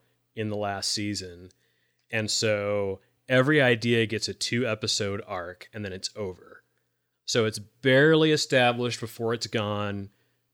in the last season and so every idea gets a two episode arc and then it's over. So it's barely established before it's gone.